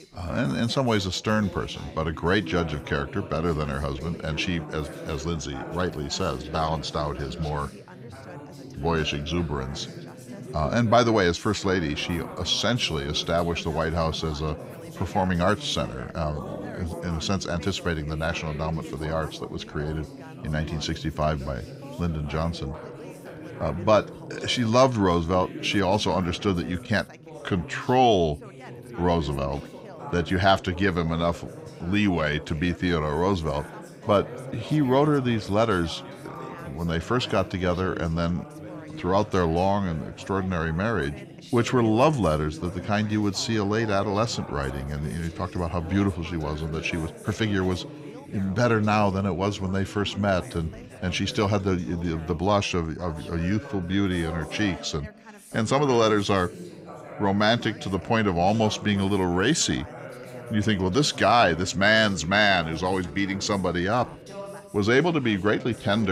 uh, and in some ways a stern person, but a great judge of character, better than her husband. and she, as as Lindsay rightly says, balanced out his more boyish exuberance. Uh, and by the way, as First Lady, she essentially established the White House as a performing arts center, uh, in a sense, anticipating the National Endowment for the Arts that was created in 1965 by Lyndon Johnson. Uh, but she loved Roosevelt. She also understood that you can't control Roosevelt, that you have to give him enough leeway to be Theodore Roosevelt. But he wrote her these letters when they first got together and then throughout their long and extraordinary marriage which were love letters that the kind you would see a late adolescent writing and he talked about how beautiful she was and that she was her figure was better now than it was when they first met and, and she still had the the, the blush of a of, of youthful beauty in her cheeks and and some of the letters are romantic to the point of almost being a little racy and you think well this guy this man's man who's always beating somebody up was able to be greatly